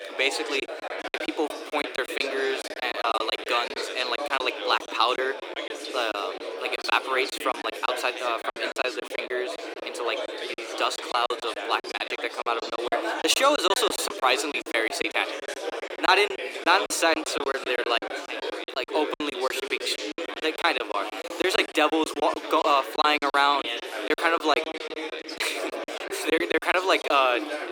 basically like people point their fingers uh like guns and like kind of like black powder. Um, like evaporates from like outside uh from inside of their fingers into like these dust clouds of black yeah. magic that come out of nowhere the show is also surprisingly very satanic not in not in the sense where they're like like openly worshiping sh- that kind of are there's like devils wa- go- uh, flying around they're kind of like they're they're kind of like uh